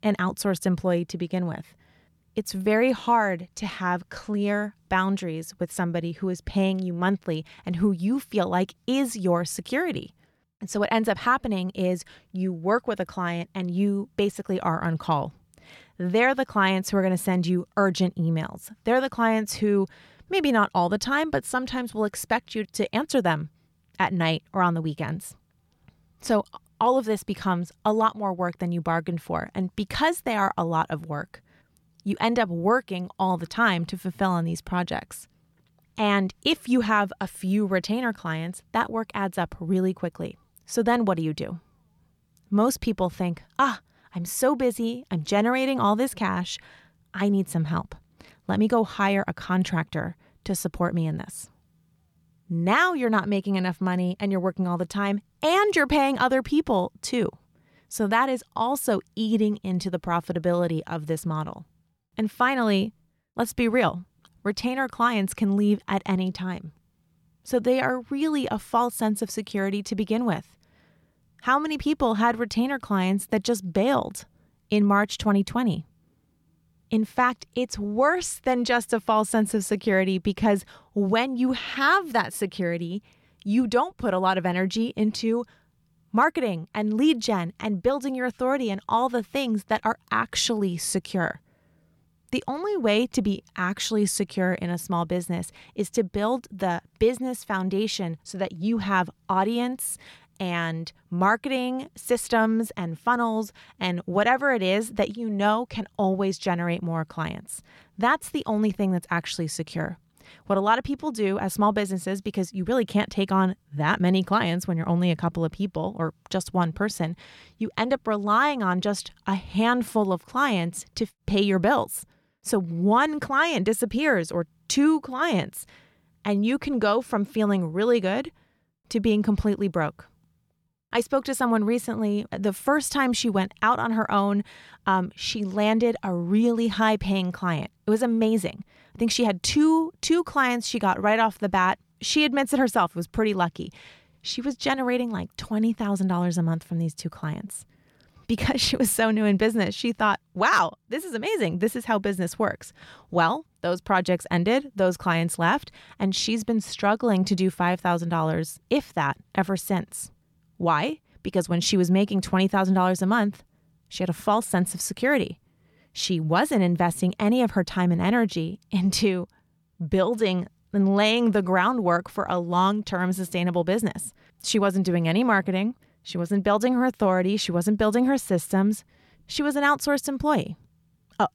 an outsourced employee to begin with. It's very hard to have clear boundaries with somebody who is paying you monthly and who you feel like is your security. And so what ends up happening is you work with a client and you basically are on call. They're the clients who are going to send you urgent emails. They're the clients who, maybe not all the time, but sometimes will expect you to answer them at night or on the weekends. So, all of this becomes a lot more work than you bargained for. And because they are a lot of work, you end up working all the time to fulfill on these projects. And if you have a few retainer clients, that work adds up really quickly. So, then what do you do? Most people think, ah, I'm so busy, I'm generating all this cash, I need some help. Let me go hire a contractor to support me in this. Now you're not making enough money and you're working all the time and you're paying other people too. So that is also eating into the profitability of this model. And finally, let's be real retainer clients can leave at any time. So they are really a false sense of security to begin with. How many people had retainer clients that just bailed in March 2020? In fact, it's worse than just a false sense of security because when you have that security, you don't put a lot of energy into marketing and lead gen and building your authority and all the things that are actually secure. The only way to be actually secure in a small business is to build the business foundation so that you have audience. And marketing systems and funnels, and whatever it is that you know can always generate more clients. That's the only thing that's actually secure. What a lot of people do as small businesses, because you really can't take on that many clients when you're only a couple of people or just one person, you end up relying on just a handful of clients to pay your bills. So one client disappears, or two clients, and you can go from feeling really good to being completely broke. I spoke to someone recently. the first time she went out on her own, um, she landed a really high-paying client. It was amazing. I think she had two, two clients she got right off the bat. She admits it herself was pretty lucky. She was generating like20,000 dollars a month from these two clients. because she was so new in business, she thought, "Wow, this is amazing. This is how business works." Well, those projects ended, those clients left, and she's been struggling to do $5,000 dollars, if that, ever since. Why? Because when she was making $20,000 a month, she had a false sense of security. She wasn't investing any of her time and energy into building and laying the groundwork for a long term sustainable business. She wasn't doing any marketing. She wasn't building her authority. She wasn't building her systems. She was an outsourced employee, a,